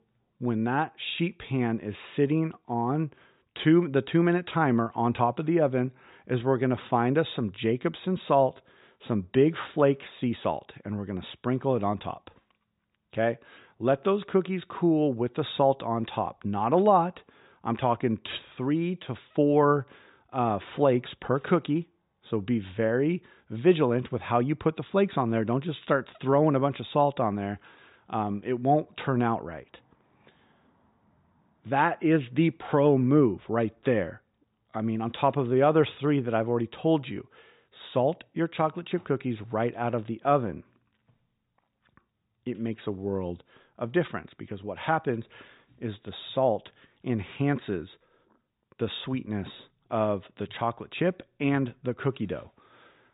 when that sheet pan is sitting on to the two minute timer on top of the oven. Is we're gonna find us some Jacobson salt, some big flake sea salt, and we're gonna sprinkle it on top. Okay, let those cookies cool with the salt on top. Not a lot, I'm talking t- three to four uh, flakes per cookie. So be very vigilant with how you put the flakes on there. Don't just start throwing a bunch of salt on there, um, it won't turn out right. That is the pro move right there. I mean, on top of the other three that I've already told you, salt your chocolate chip cookies right out of the oven. It makes a world of difference because what happens is the salt enhances the sweetness of the chocolate chip and the cookie dough.